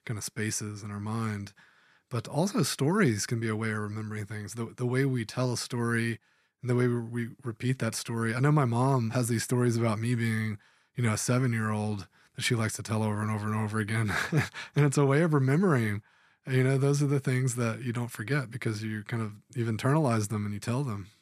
kind of spaces in our mind but also stories can be a way of remembering things the, the way we tell a story and the way we repeat that story i know my mom has these stories about me being you know a 7 year old that she likes to tell over and over and over again and it's a way of remembering you know those are the things that you don't forget because you kind of you've internalized them and you tell them